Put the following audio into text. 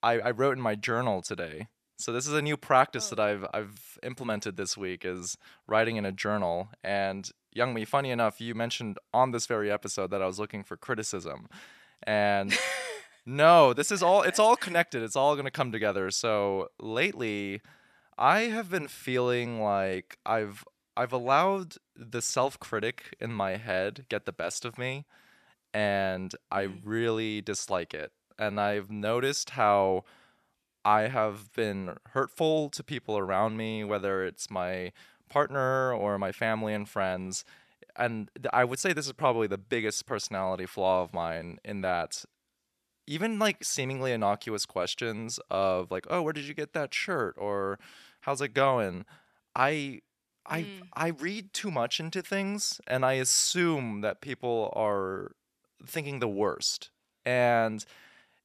I, I wrote in my journal today. So this is a new practice oh. that I've I've implemented this week is writing in a journal and young me funny enough you mentioned on this very episode that I was looking for criticism and no this is all it's all connected it's all going to come together so lately I have been feeling like I've I've allowed the self critic in my head get the best of me and I really dislike it and I've noticed how I have been hurtful to people around me whether it's my partner or my family and friends and th- I would say this is probably the biggest personality flaw of mine in that even like seemingly innocuous questions of like oh where did you get that shirt or how's it going I I mm. I read too much into things and I assume that people are thinking the worst and